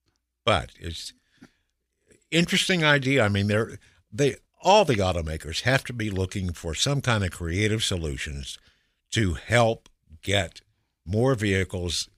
but it's interesting idea. I mean, they they all the automakers have to be looking for some kind of creative solutions to help get more vehicles